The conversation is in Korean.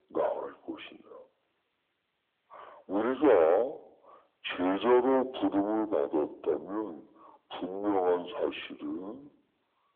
나아갈 것이냐. 우리가 제자로 부름을 받았다면 분명한 사실은